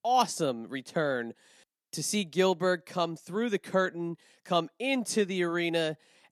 awesome return to see Gilbert come through the curtain, come into the arena,